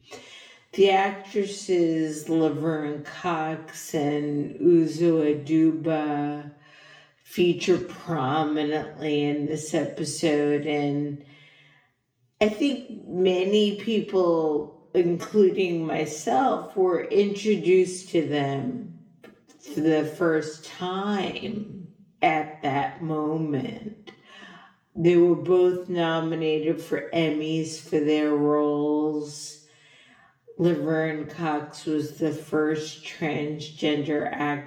the actresses, Laverne Cox and Uzo Aduba, feature prominently in this episode. And I think many people, including myself, were introduced to them for the first time at that moment. They were both nominated for Emmys for their roles. Laverne Cox was the first transgender